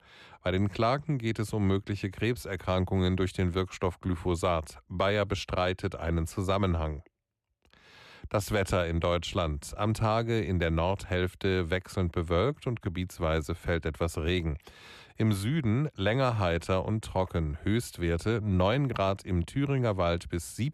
Bei den Klagen geht es um mögliche Krebserkrankungen durch den Wirkstoff Glyphosat. Bayer bestreitet einen Zusammenhang. Das Wetter in Deutschland: am Tage in der Nordhälfte wechselnd bewölkt und gebietsweise fällt etwas Regen. Im Süden länger heiter und trocken. Höchstwerte: 9 Grad im Thüringer Wald bis